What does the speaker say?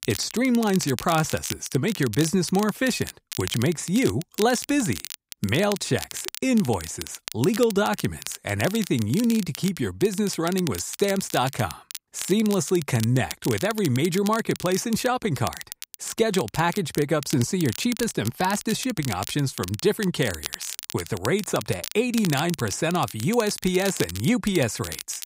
It streamlines your processes to make your business more efficient, which makes you less busy. Mail checks, invoices, legal documents, and everything you need to keep your business running with Stamps.com. Seamlessly connect with every major marketplace and shopping cart. Schedule package pickups and see your cheapest and fastest shipping options from different carriers, with rates up to 89% off USPS and UPS rates.